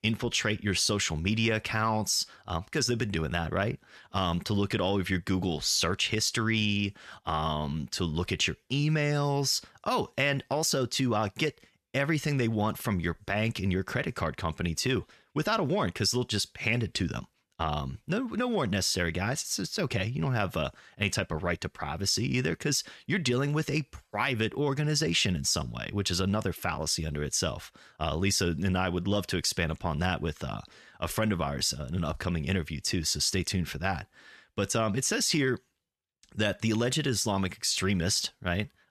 infiltrate your social media accounts? Because um, they've been doing that, right? Um, to look at all of your Google search history, um, to look at your emails. Oh, and also to uh, get everything they want from your bank and your credit card company, too, without a warrant, because they'll just hand it to them. Um, no warrant no necessary, guys. It's, it's okay. You don't have uh, any type of right to privacy either because you're dealing with a private organization in some way, which is another fallacy under itself. Uh, Lisa and I would love to expand upon that with uh, a friend of ours in an upcoming interview, too. So stay tuned for that. But um, it says here that the alleged Islamic extremist, right?